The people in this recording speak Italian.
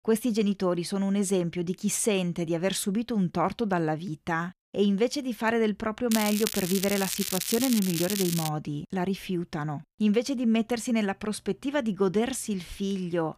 Questi genitori sono un esempio di chi sente di aver subito un torto dalla vita e invece di fare del proprio meglio per vivere la situazione nel migliore dei modi, la rifiutano, invece di mettersi nella prospettiva di godersi il figlio,